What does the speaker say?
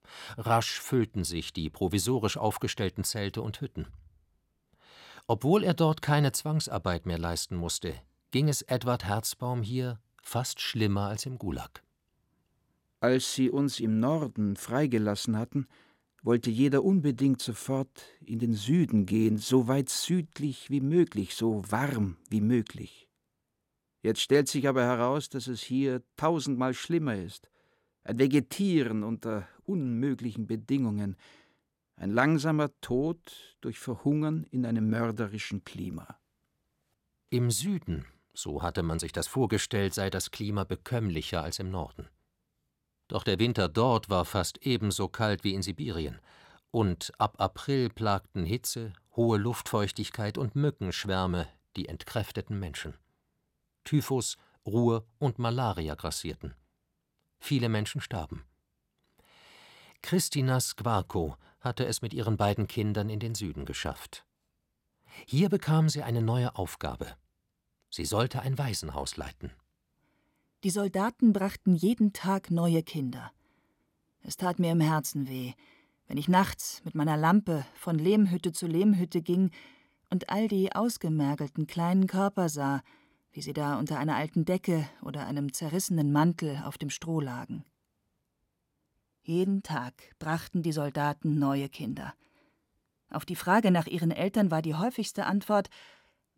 Rasch füllten sich die provisorisch aufgestellten Zelte und Hütten. Obwohl er dort keine Zwangsarbeit mehr leisten musste, ging es Edward Herzbaum hier fast schlimmer als im Gulag. Als sie uns im Norden freigelassen hatten, wollte jeder unbedingt sofort in den Süden gehen, so weit südlich wie möglich, so warm wie möglich. Jetzt stellt sich aber heraus, dass es hier tausendmal schlimmer ist, ein Vegetieren unter unmöglichen Bedingungen, ein langsamer Tod durch Verhungern in einem mörderischen Klima. Im Süden, so hatte man sich das vorgestellt, sei das Klima bekömmlicher als im Norden. Doch der Winter dort war fast ebenso kalt wie in Sibirien. Und ab April plagten Hitze, hohe Luftfeuchtigkeit und Mückenschwärme die entkräfteten Menschen. Typhus, Ruhe und Malaria grassierten. Viele Menschen starben. Christina Squarko hatte es mit ihren beiden Kindern in den Süden geschafft. Hier bekam sie eine neue Aufgabe: sie sollte ein Waisenhaus leiten. Die Soldaten brachten jeden Tag neue Kinder. Es tat mir im Herzen weh, wenn ich nachts mit meiner Lampe von Lehmhütte zu Lehmhütte ging und all die ausgemergelten kleinen Körper sah, wie sie da unter einer alten Decke oder einem zerrissenen Mantel auf dem Stroh lagen. Jeden Tag brachten die Soldaten neue Kinder. Auf die Frage nach ihren Eltern war die häufigste Antwort